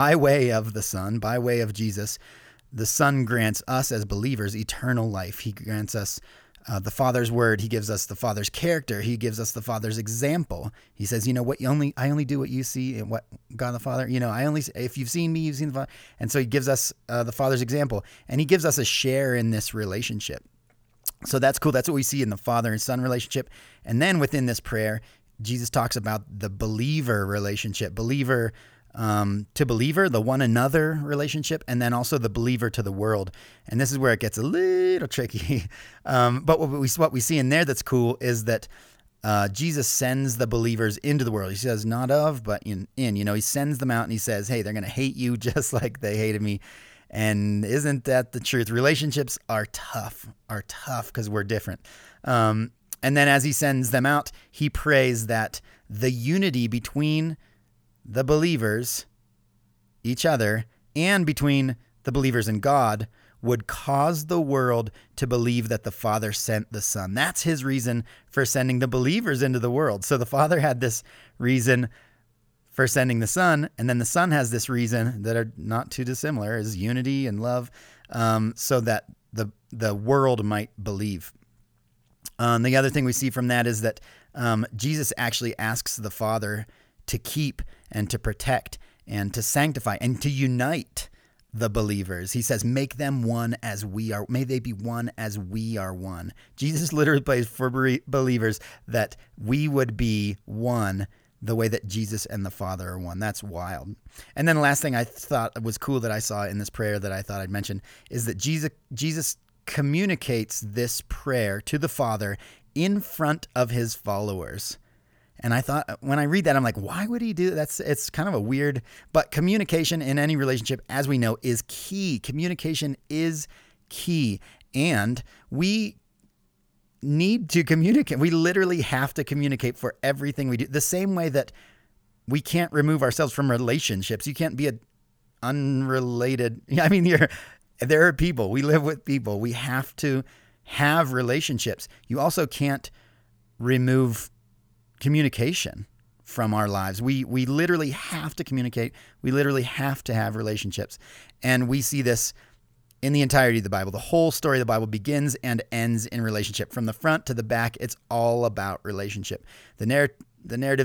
way of the Son, by way of Jesus, the Son grants us as believers eternal life. He grants us uh, the Father's word. He gives us the Father's character. He gives us the Father's example. He says, "You know what? You only I only do what you see and what God the Father. You know, I only if you've seen me, you've seen the Father." And so He gives us uh, the Father's example, and He gives us a share in this relationship. So that's cool. That's what we see in the Father and Son relationship. And then within this prayer, Jesus talks about the believer relationship, believer. Um, to believer the one another relationship and then also the believer to the world and this is where it gets a little tricky um, but what we, what we see in there that's cool is that uh, Jesus sends the believers into the world He says not of but in in you know he sends them out and he says, hey they're gonna hate you just like they hated me and isn't that the truth relationships are tough are tough because we're different um, And then as he sends them out he prays that the unity between, the believers, each other, and between the believers and God, would cause the world to believe that the Father sent the Son. That's His reason for sending the believers into the world. So the Father had this reason for sending the Son, and then the Son has this reason that are not too dissimilar: is unity and love, um, so that the the world might believe. Um, the other thing we see from that is that um, Jesus actually asks the Father to keep and to protect and to sanctify and to unite the believers. He says, make them one as we are. May they be one as we are one. Jesus literally prays for believers that we would be one the way that Jesus and the Father are one, that's wild. And then the last thing I thought was cool that I saw in this prayer that I thought I'd mention is that Jesus, Jesus communicates this prayer to the Father in front of his followers and i thought when i read that i'm like why would he do that it's kind of a weird but communication in any relationship as we know is key communication is key and we need to communicate we literally have to communicate for everything we do the same way that we can't remove ourselves from relationships you can't be a unrelated i mean you're, there are people we live with people we have to have relationships you also can't remove Communication from our lives. We, we literally have to communicate. We literally have to have relationships. And we see this in the entirety of the Bible. The whole story of the Bible begins and ends in relationship. From the front to the back, it's all about relationship. The, narr- the